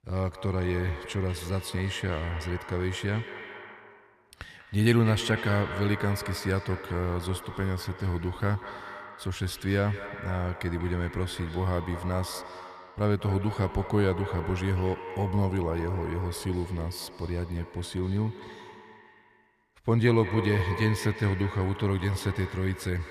ktorá je čoraz zacnejšia a zriedkavejšia. V nedelu nás čaká velikánsky siatok zostúpenia Svetého Ducha, so kedy budeme prosiť Boha, aby v nás práve toho ducha pokoja, ducha Božieho obnovila jeho, jeho silu v nás poriadne posilnil. Pondielok bude Deň Svetého Ducha, útorok Deň Svetej Trojice,